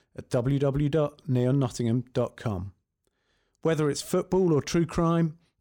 at www.neonnottingham.com. Whether it's football or true crime,